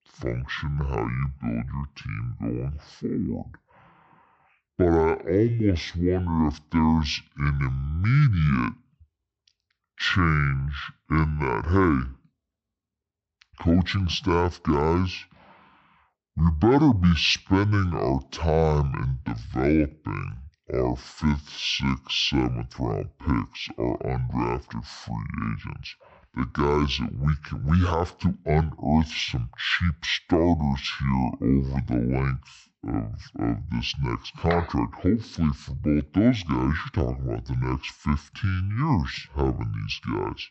function how you build your team going forward but i almost wonder if there's an immediate change in that hey coaching staff guys we better be spending our time in developing our fifth sixth seventh round picks our undrafted free agents the guys that we can we have to unearth some cheap starters here over the length of of this next contract hopefully for both those guys you're talking about the next 15 years having these guys